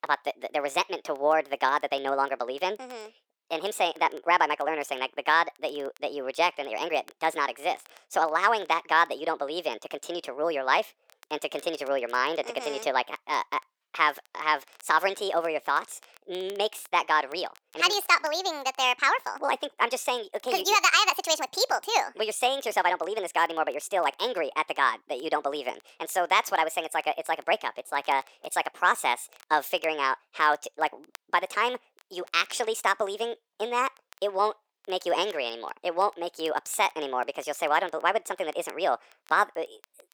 about the, the, the resentment toward the God that they no longer believe in. Mm-hmm. And him saying that rabbi Michael Lerner is saying that the God that you, that you reject and that you're angry at does not exist. So allowing that God that you don't believe in to continue to rule your life and to continue to rule your mind and mm-hmm. to continue to like, uh, uh have have sovereignty over your thoughts makes that God real. And how you, do you stop believing that they're powerful? Well, I think I'm just saying okay. You, you have you, that, I have that situation with people too. Well, you're saying to yourself, "I don't believe in this God anymore," but you're still like angry at the God that you don't believe in, and so that's what I was saying. It's like a it's like a breakup. It's like a it's like a process of figuring out how to like by the time you actually stop believing in that it won't make you angry anymore it won't make you upset anymore because you'll say well i don't be- why would something that isn't real bother-